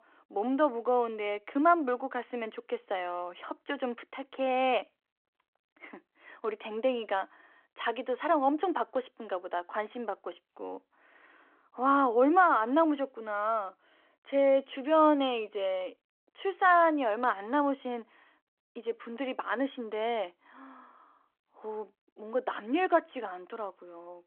몸도 무거운데 그만 물고 갔으면 좋겠어요. 협조 좀 부탁해. 우리 댕댕이가 자기도 사랑 엄청 받고 싶은가 보다, 관심 받고 싶고. 와, 얼마 안 남으셨구나. 제 주변에 이제 출산이 얼마 안 남으신 이제 분들이 많으신데, 어, 뭔가 남일 같지가 않더라고요.